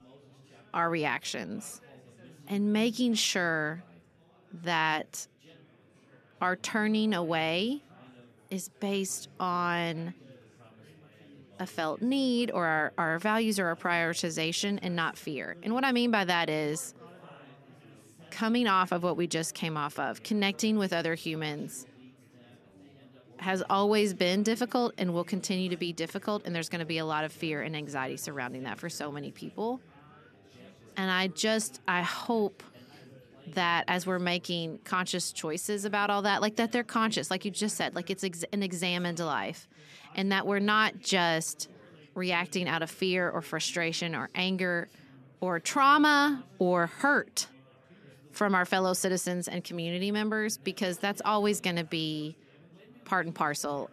our reactions and making sure that our turning away. Is based on a felt need or our, our values or our prioritization and not fear. And what I mean by that is coming off of what we just came off of, connecting with other humans has always been difficult and will continue to be difficult. And there's going to be a lot of fear and anxiety surrounding that for so many people. And I just, I hope. That as we're making conscious choices about all that, like that they're conscious, like you just said, like it's ex- an examined life, and that we're not just reacting out of fear or frustration or anger or trauma or hurt from our fellow citizens and community members, because that's always going to be part and parcel